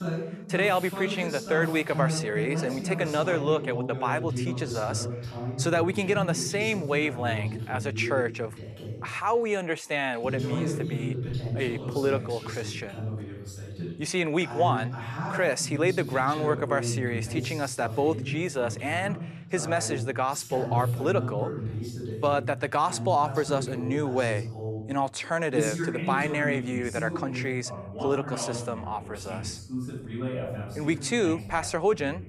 Today, I'll be preaching the third week of our series, and we take another look at what the Bible teaches us so that we can get on the same wavelength as a church of how we understand what it means to be a political christian you see in week one chris he laid the groundwork of our series teaching us that both jesus and his message the gospel are political but that the gospel offers us a new way an alternative to the binary view that our country's political system offers us in week two pastor hojin